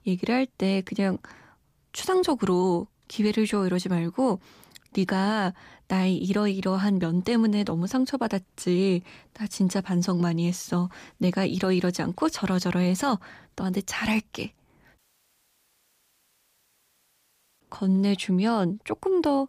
얘기를 할때 그냥 추상적으로 기회를 줘 이러지 말고 네가 나의 이러이러한 면 때문에 너무 상처받았지 나 진짜 반성 많이 했어 내가 이러이러지 않고 저러저러해서 너한테 잘할게 건네주면 조금 더